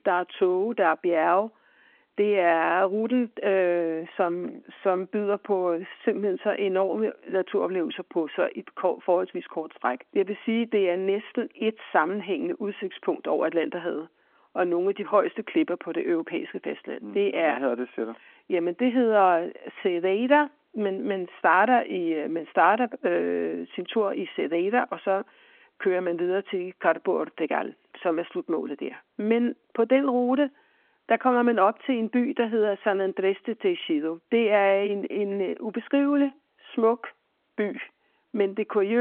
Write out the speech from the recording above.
der er tog, der er bjerge, det er ruten, øh, som, som, byder på simpelthen så enorme naturoplevelser på så et kort, forholdsvis kort stræk. Jeg vil sige, det er næsten et sammenhængende udsigtspunkt over Atlanterhavet og nogle af de højeste klipper på det europæiske fastland. Mm. Det er, Hvad hedder det, siger du? Jamen, det hedder Sætter, men man starter, i, man starter øh, sin tur i Sætter, og så kører man videre til Carbord de Gal, som er slutmålet der. Men på den rute, der kommer man op til en by, der hedder San Andrés de Teixido. Det er en, en ubeskrivelig, smuk by. Men det